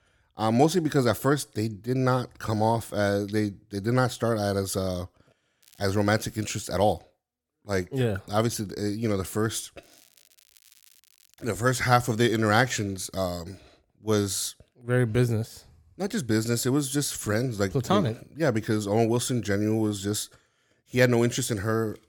uh, mostly because at first they did not come off as they they did not start out as uh, as romantic interest at all. Like, yeah. obviously, you know, the first. The first half of the interactions um, was very business. Not just business, it was just friends, like platonic. It, yeah, because Owen Wilson genuinely was just he had no interest in her